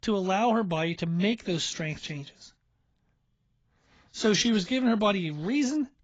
to allow her body to make those strength changes. so she was giving her body a reason